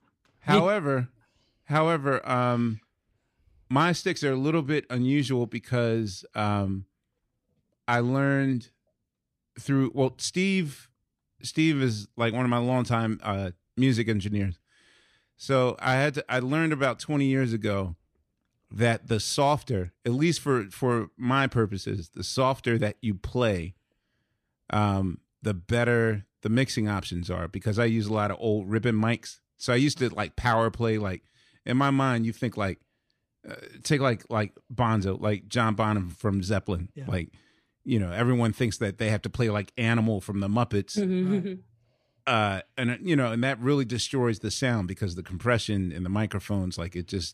however however um, my sticks are a little bit unusual because um, I learned through well Steve Steve is like one of my longtime uh, music engineers so I had to, I learned about 20 years ago that the softer at least for for my purposes the softer that you play um, the better the mixing options are because I use a lot of old ribbon mics. So I used to like power play. Like in my mind, you think like uh, take like like Bonzo, like John Bonham from Zeppelin. Yeah. Like you know, everyone thinks that they have to play like Animal from the Muppets, mm-hmm. right. uh, and you know, and that really destroys the sound because the compression and the microphones, like it